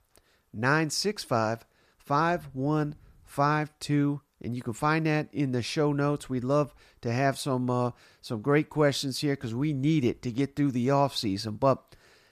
615-965-5152 and you can find that in the show notes. We'd love to have some uh, some great questions here cuz we need it to get through the off season. But